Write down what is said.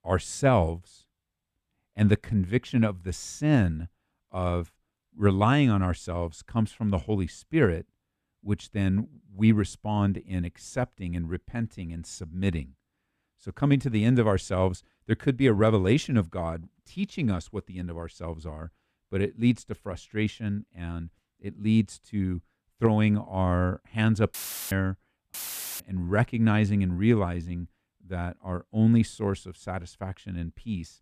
ourselves, and the conviction of the sin of relying on ourselves comes from the Holy Spirit, which then we respond in accepting and repenting and submitting. So, coming to the end of ourselves, there could be a revelation of God teaching us what the end of ourselves are, but it leads to frustration and it leads to throwing our hands up air uh, and recognizing and realizing. That our only source of satisfaction and peace